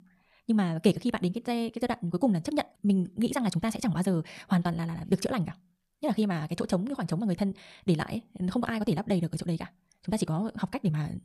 Nhưng mà kể cả khi bạn đến cái giai cái gia đoạn cuối cùng là chấp nhận Mình nghĩ rằng là chúng ta sẽ chẳng bao giờ hoàn toàn là, là, là được chữa lành cả Nhất là khi mà cái chỗ trống, cái khoảng trống mà người thân để lại Không có ai có thể lắp đầy được ở chỗ đấy cả Chúng ta chỉ có học cách để mà